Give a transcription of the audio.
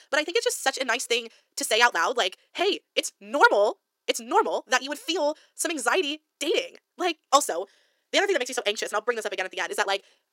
But I think it's just such a nice thing to say out loud, like, "Hey." It's normal, it's normal that you would feel some anxiety dating. Like, also, the other thing that makes you so anxious, and I'll bring this up again at the end, is that like